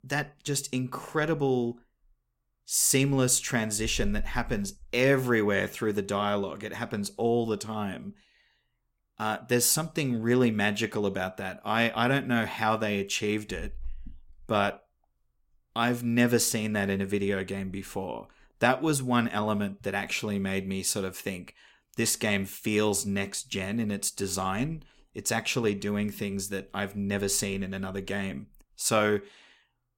that just incredible Seamless transition that happens everywhere through the dialogue. It happens all the time. Uh, there's something really magical about that. I I don't know how they achieved it, but I've never seen that in a video game before. That was one element that actually made me sort of think this game feels next gen in its design. It's actually doing things that I've never seen in another game. So.